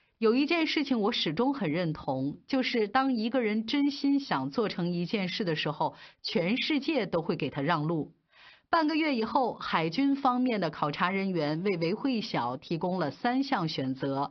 有一件事情我始终很认同，就是当一个人真心想做成一件事的时候，全世界都会给他让路。半个月以后，海军方面的考察人员为韦惠晓提供了三项选择